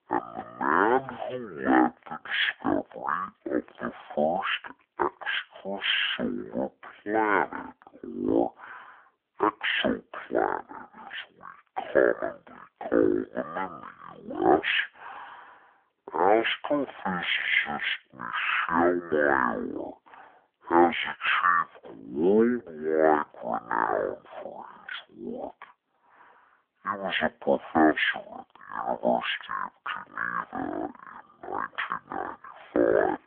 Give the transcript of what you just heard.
and the man who led the discovery of the first extrasolar planet, or exoplanet as we commonly call them in the U.S. Astrophysicist Michel Mayor has achieved worldwide renown for his work. He was a professor at the University of Geneva in